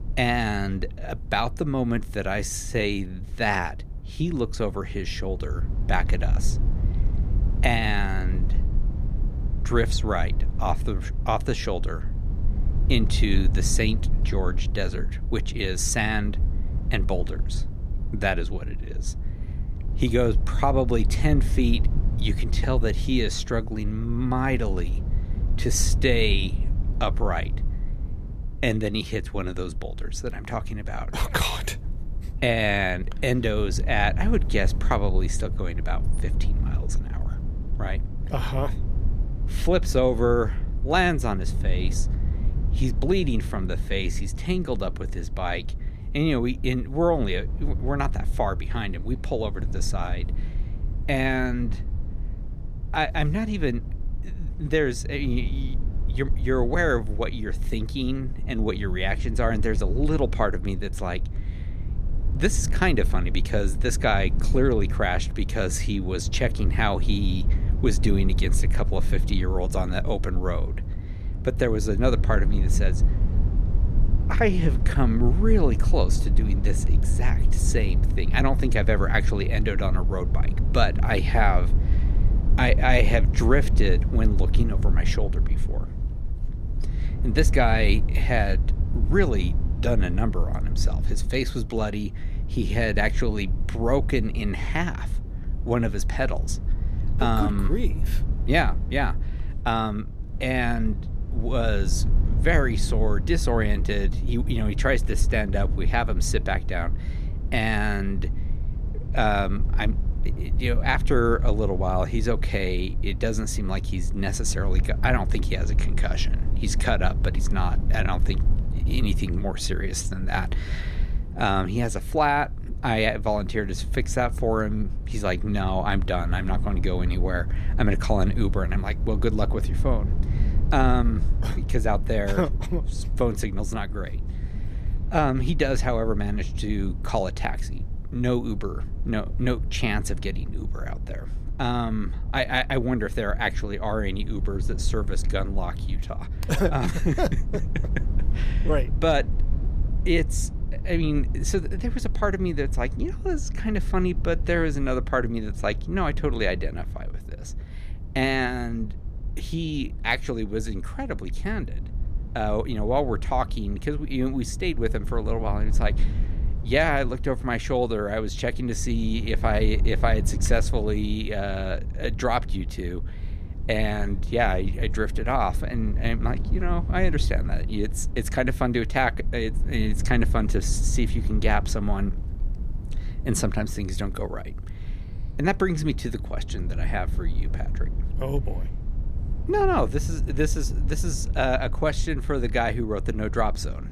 And about the moment that I say that, he looks over his shoulder back at us and drifts right off the off the shoulder into the Saint George Desert, which is sand and boulders. That is what it is. He goes probably ten feet, you can tell that he is struggling mightily to stay Upright, and then he hits one of those boulders that I'm talking about. Oh God! And endos at I would guess probably still going about 15 miles an hour, right? Uh huh. Flips over, lands on his face. He's bleeding from the face. He's tangled up with his bike. And you know, we in we're only a, we're not that far behind him. We pull over to the side, and I, I'm not even there's. a you, you're, you're aware of what you're thinking and what your reactions are. And there's a little part of me that's like, this is kind of funny because this guy clearly crashed because he was checking how he was doing against a couple of 50 year olds on the open road. But there was another part of me that says I have come really close to doing this exact same thing. I don't think I've ever actually ended on a road bike, but I have I, I have drifted when looking over my shoulder before. And this guy had really done a number on himself. His face was bloody. He had actually broken in half one of his pedals. Oh, um, good grief! Yeah, yeah, um, and was very sore, disoriented. He, you know, he tries to stand up. We have him sit back down, and um, I'm you know after a little while he's okay it doesn't seem like he's necessarily go- i don't think he has a concussion he's cut up but he's not i don't think anything more serious than that um, he has a flat i volunteered to fix that for him he's like no i'm done i'm not going to go anywhere i'm going to call an uber and i'm like well good luck with your phone um, because out there phone signal's not great um, he does however manage to call a taxi no Uber, no no chance of getting Uber out there. Um I I, I wonder if there actually are any Ubers that service Gunlock, Utah. Uh, right. But it's, I mean, so th- there was a part of me that's like, you know, this is kind of funny, but there is another part of me that's like, no, I totally identify with this. And he actually was incredibly candid. Uh, you know, while we're talking, because we, you know, we stayed with him for a little while, and he was like, yeah i looked over my shoulder i was checking to see if i if i had successfully uh, dropped you two and yeah I, I drifted off and i'm like you know i understand that it's it's kind of fun to attack it's, it's kind of fun to see if you can gap someone and sometimes things don't go right and that brings me to the question that i have for you patrick oh boy no, no. This is this is this is a question for the guy who wrote the no drop zone